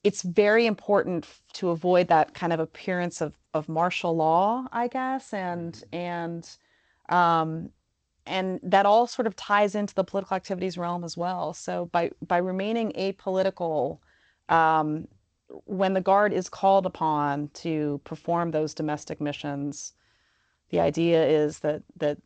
it's very important f- to avoid that kind of appearance of, of martial law, I guess, and, and, um, and that all sort of ties into the political activities realm as well. So by, by remaining apolitical, um, when the Guard is called upon to perform those domestic missions, the idea is that, that